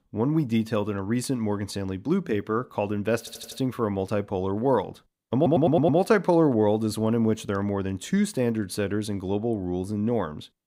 one we detailed in a recent Morgan Stanley Blue paper called Investing for a Multipolar World. A multipolar world is one in which there are more than two standard setters in global rules and norms,